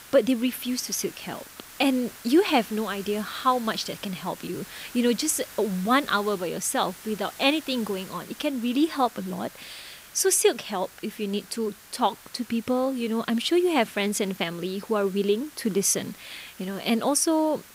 but they refuse to seek help and you have no idea how much that can help you you know just one hour by yourself without anything going on it can really help a lot so seek help if you need to talk to people you know i'm sure you have friends and family who are willing to listen you know and also